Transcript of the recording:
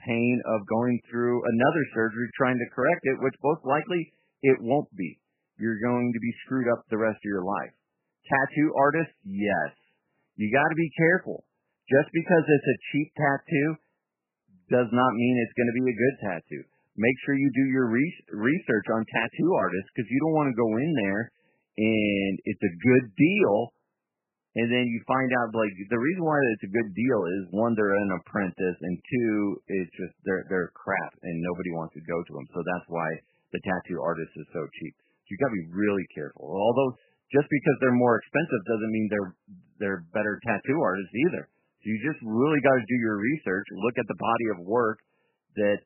of going through another surgery trying to correct it, which most likely it won't be. You're going to be screwed up the rest of your life. Tattoo artists, yes, you got to be careful. Just because it's a cheap tattoo does not mean it's going to be a good tattoo. Make sure you do your re- research on tattoo artists because you don't want to go in there and it's a good deal. And then you find out, like the reason why it's a good deal is one, they're an apprentice, and two, it's just they're they're crap, and nobody wants to go to them. So that's why the tattoo artist is so cheap. So you gotta be really careful. Although just because they're more expensive doesn't mean they're they're better tattoo artists either. So you just really gotta do your research, look at the body of work that